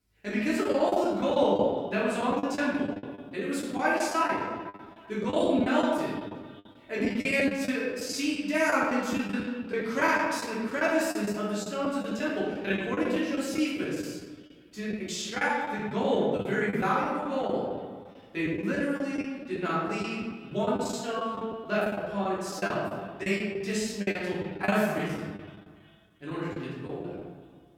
And because of all the gold that was on the temple, and it was quite a sight, the gold melted and began to seep down into the, the cracks and the crevices of the stones of the temple. And according to Josephus, to extract the gold, the very valuable gold, they literally did not leave one stone left upon itself. They dismantled everything in order to get the gold out,